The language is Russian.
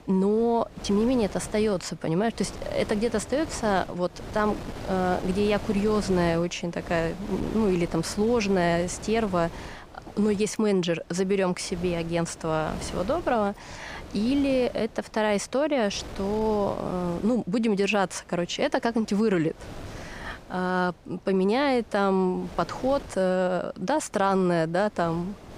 Но, тем не менее, это остается, понимаешь? То есть это где-то остается вот там, где я курьезная, очень такая, ну, или там сложная, стерва, но есть менеджер, заберем к себе агентство всего доброго. Или это вторая история, что, ну, будем держаться, короче, это как-нибудь вырулит поменяет там подход, да, странное, да, там,